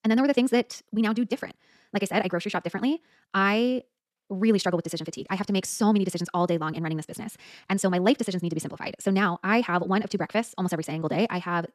And then there were the things that we now do different. Like I said, I grocery shop differently. I really struggle with decision fatigue. I have to make so many decisions all day long in running this business. And so my life decisions need to be simplified. So now I have one of two breakfasts almost every single day. I have